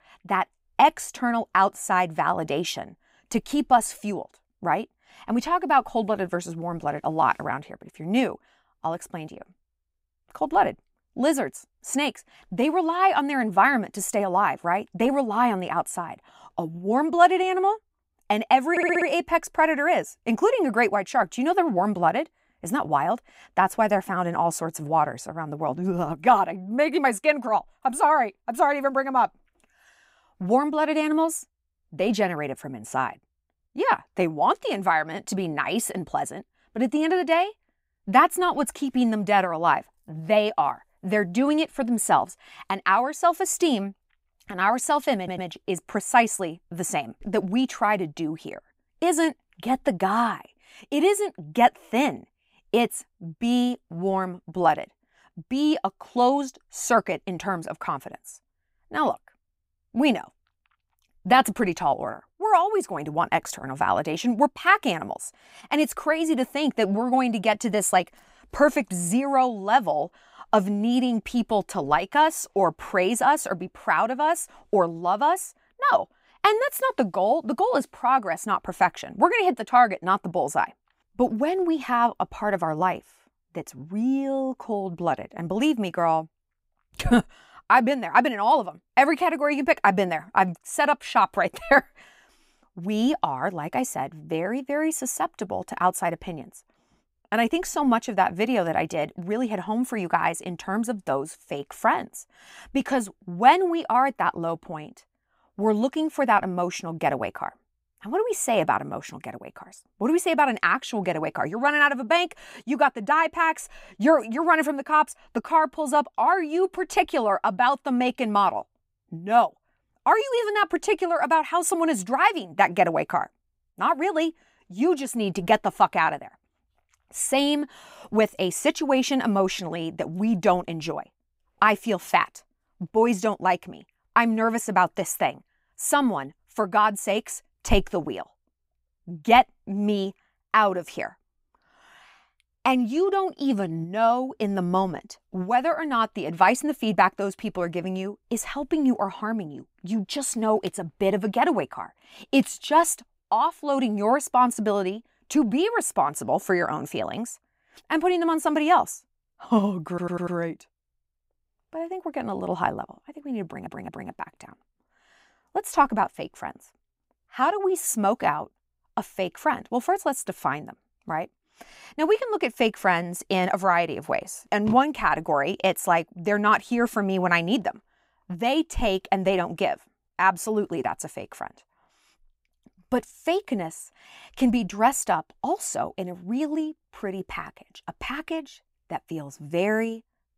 that. External outside validation to keep us fueled, right? And we talk about cold-blooded versus warm-blooded a lot around here. But if you're new, I'll explain to you. Cold-blooded lizards, snakes—they rely on their environment to stay alive, right? They rely on the outside. A warm-blooded animal, and every apex predator is, including a great white shark. Do you know they're warm-blooded? Isn't that wild? That's why they're found in all sorts of waters around the world. Oh God, I'm making my skin crawl. I'm sorry. I'm sorry to even bring them up. Warm blooded animals, they generate it from inside. Yeah, they want the environment to be nice and pleasant, but at the end of the day, that's not what's keeping them dead or alive. They are. They're doing it for themselves. And our self esteem and our self image is precisely the same that we try to do here. It isn't get the guy, it isn't get thin, it's be warm blooded, be a closed circuit in terms of confidence. Now, look, we know. That's a pretty tall order. We're always going to want external validation. We're pack animals. And it's crazy to think that we're going to get to this like perfect zero level of needing people to like us or praise us or be proud of us or love us. No. And that's not the goal. The goal is progress, not perfection. We're going to hit the target, not the bullseye. But when we have a part of our life that's real cold blooded, and believe me, girl, I've been there. I've been in all of them. Every category you can pick, I've been there. I've set up shop right there. We are, like I said, very, very susceptible to outside opinions. And I think so much of that video that I did really hit home for you guys in terms of those fake friends. Because when we are at that low point, we're looking for that emotional getaway car. And what do we say about emotional getaway cars? What do we say about an actual getaway car? You're running out of a bank, you got the die packs, you're, you're running from the cops, the car pulls up. Are you particular about the make and model? No. Are you even that particular about how someone is driving that getaway car? Not really. You just need to get the fuck out of there. Same with a situation emotionally that we don't enjoy. I feel fat. Boys don't like me. I'm nervous about this thing. Someone, for God's sakes, Take the wheel. Get me out of here. And you don't even know in the moment whether or not the advice and the feedback those people are giving you is helping you or harming you. You just know it's a bit of a getaway car. It's just offloading your responsibility to be responsible for your own feelings and putting them on somebody else. Oh, great. But I think we're getting a little high level. I think we need to bring it back down. Let's talk about fake friends. How do we smoke out a fake friend? Well, first, let's define them, right? Now, we can look at fake friends in a variety of ways. In one category, it's like they're not here for me when I need them. They take and they don't give. Absolutely, that's a fake friend. But fakeness can be dressed up also in a really pretty package, a package that feels very,